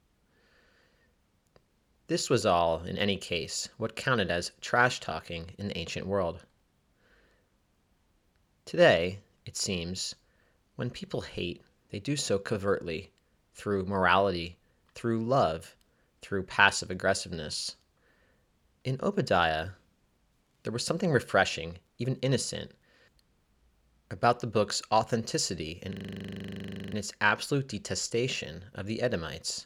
This was all, in any case, what counted as trash talking in the ancient world. Today, it seems, when people hate, they do so covertly, through morality, through love, through passive aggressiveness. In Obadiah, there was something refreshing, even innocent, about the book's authenticity and in its absolute detestation of the Edomites.